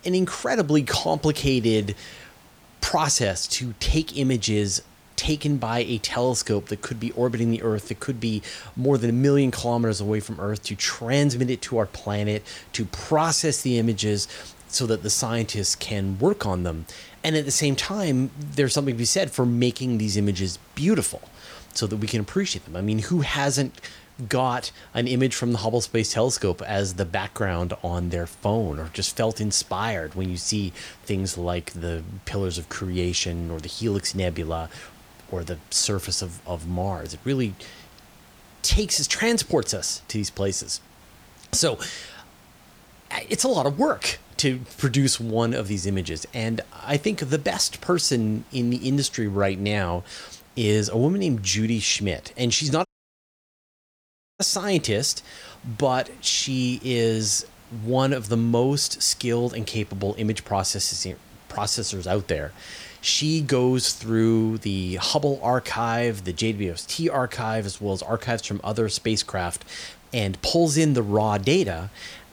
an incredibly complicated process to take images taken by a telescope that could be orbiting the Earth, that could be more than a million kilometers away from Earth, to transmit it to our planet, to process the images. So, that the scientists can work on them. And at the same time, there's something to be said for making these images beautiful so that we can appreciate them. I mean, who hasn't got an image from the Hubble Space Telescope as the background on their phone or just felt inspired when you see things like the Pillars of Creation or the Helix Nebula or the surface of, of Mars? It really takes us, transports us to these places. So, it's a lot of work to produce one of these images. And I think the best person in the industry right now is a woman named Judy Schmidt. And she's not a scientist, but she is. One of the most skilled and capable image processing processors out there. She goes through the Hubble archive, the JWST archive, as well as archives from other spacecraft and pulls in the raw data